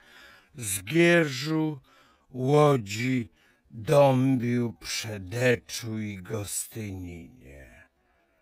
z Łodzi, Dąbiu, Przedeczu i Gostyninie.